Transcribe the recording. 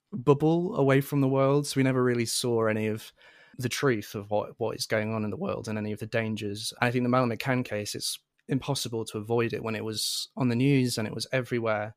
bubble away from the world so we never really saw any of the truth of what, what is going on in the world and any of the dangers i think the mala mccann case it's impossible to avoid it when it was on the news and it was everywhere